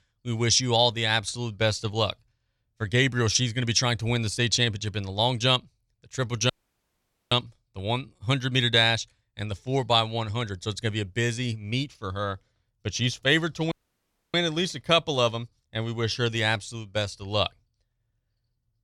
We wish you all the absolute best of luck. For Gabriel, she's going to be trying to win the state championship in the long jump, the triple jump, the 100 meter dash, and the four by 100. So it's going to be a busy meet for her, but she's favored to win at least a couple of them, and we wish her the absolute best of luck.